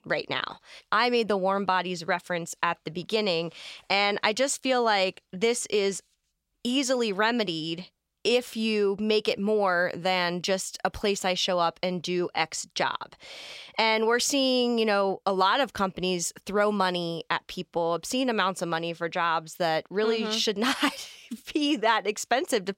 right now. I made the warm bodies reference at the beginning, and I just feel like this is easily remedied if you make it more than just a place i show up and do x job and we're seeing you know a lot of companies throw money at people obscene amounts of money for jobs that really uh-huh. should not be that expensive to